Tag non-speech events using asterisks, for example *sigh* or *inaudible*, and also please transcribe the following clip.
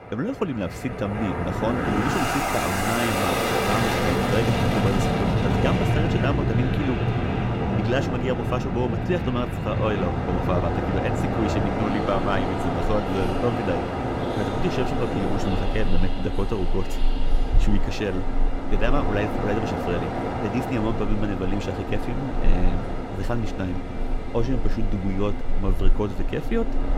הם לא יכולים להפסיד תמיד, נכון? כאילו אם מישהו מפסיד פעמיים מה, בפעם הש... בפרק השלישי שבו הם ישחקו, ש... אז גם בסרט שדם בא תמיד כאילו, בגלל שמגיע מופע שבו הוא מצליח, אתה אומר לעצמך, אוי לא, במופע הבא, אתה כאילו אין סיכוי שהם ייתנו לי פעמיים את זה, נכון? זה, זה טוב מדי. ואתה פשוט יושב שם בייאוש ומחכה באמת דקות ארוכות *laughs* שהוא ייכשל. אתה יודע מה? אולי, אולי, זה, אולי זה מה שהפריע לי. בדיסני המון פעמים הנבלים שהכי כיפים, אה, זה אחד משניים או שהם פשוט